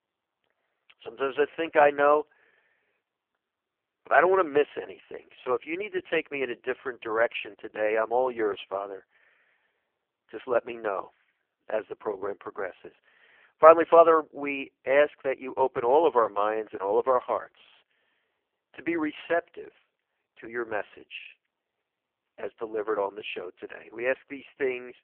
Sometimes I think I know, but I don't want to miss anything. So if you need to take me in a different direction today, I'm all yours, Father. Just let me know as the program progresses. Finally, Father, we ask that you open all of our minds and all of our hearts to be receptive. To your message as delivered on the show today, we ask these things